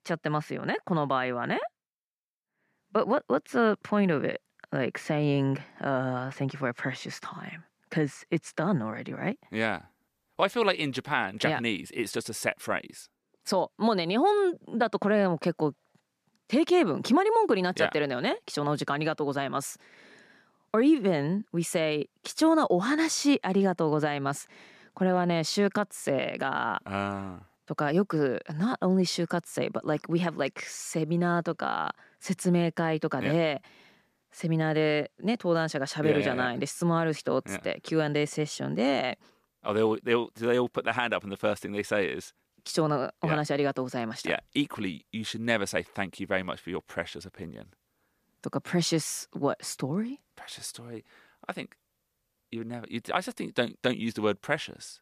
But what, what's the point of it? Like saying,、uh, thank you for a precious time. Because it's done already, right? Yeah. I feel like in Japan, Japanese, <Yeah. S 2> it's just a set phrase. そう。もうね、日本だとこれも結構定型文、決まり文句になっちゃってるんだよね。<Yeah. S 1> 貴重なお時間、ありがとうございます。Or even, we say, 貴重なお話、ありがとうございます。これはね、就活生が、とか、uh. よく、not only 就活生 but like, we have like, セミナーとか説明会とかで、yeah. They all put their hand up, and the first thing they say is, yeah. yeah, equally, you should never say thank you very much for your precious opinion. Precious, what, story? Precious story. I think you never, I just think don't don't use the word precious.